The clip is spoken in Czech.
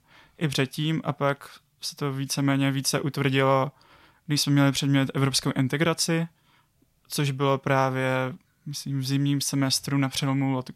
i předtím a pak se to víceméně více utvrdilo, když jsme měli předmět Evropskou integraci, což bylo právě, myslím, v zimním semestru na přelomu od